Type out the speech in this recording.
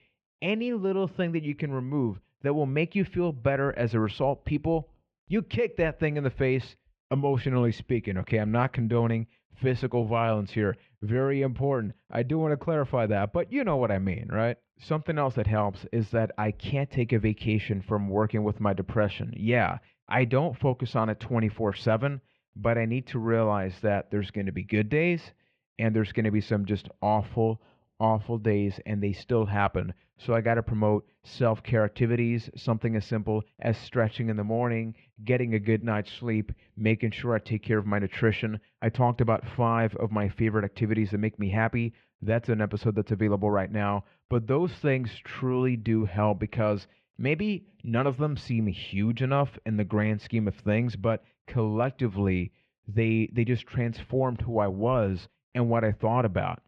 Any little thing that you can remove that will make you feel better as a result, people, you kick that thing in the face, emotionally speaking. Okay. I'm not condoning physical violence here. Very important. I do want to clarify that, but you know what I mean, right? Something else that helps is that I can't take a vacation from working with my depression. Yeah. I don't focus on it 24 seven, but I need to realize that there's going to be good days and there's going to be some just awful awful days and they still happen so i got to promote self-care activities something as simple as stretching in the morning getting a good night's sleep making sure i take care of my nutrition i talked about five of my favorite activities that make me happy that's an episode that's available right now but those things truly do help because maybe none of them seem huge enough in the grand scheme of things but collectively they they just transformed who i was and what I thought about,